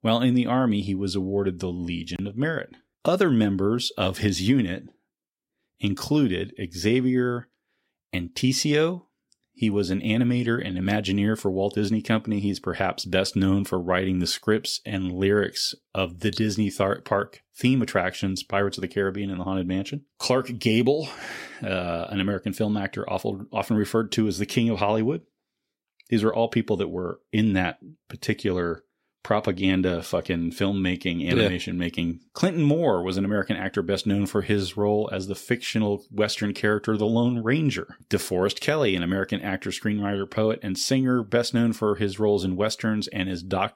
While in the Army, he was awarded the Legion of Merit. Other members of his unit included Xavier Anticio. He was an animator and imagineer for Walt Disney Company. He's perhaps best known for writing the scripts and lyrics of the Disney Park theme attractions, Pirates of the Caribbean and the Haunted Mansion. Clark Gable, uh, an American film actor awful, often referred to as the King of Hollywood. These are all people that were in that particular. Propaganda, fucking filmmaking, animation Duh. making. Clinton Moore was an American actor best known for his role as the fictional Western character, the Lone Ranger. DeForest Kelly, an American actor, screenwriter, poet, and singer best known for his roles in Westerns and as